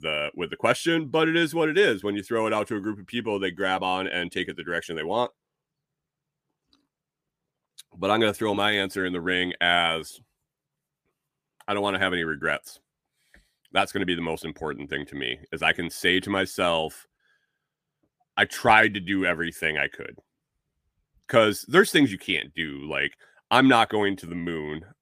the with the question, but it is what it is. When you throw it out to a group of people, they grab on and take it the direction they want." But I'm going to throw my answer in the ring as I don't want to have any regrets. That's going to be the most important thing to me, is I can say to myself, "I tried to do everything I could." Because there's things you can't do, like I'm not going to the moon.